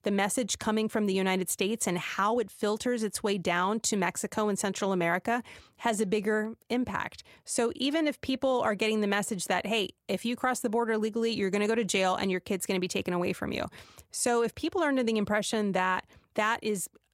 the message coming from the united states and how it filters its way down to mexico and central america has a bigger impact so even if people are getting the message that hey if you cross the border legally you're going to go to jail and your kid's going to be taken away from you so if people are under the impression that that is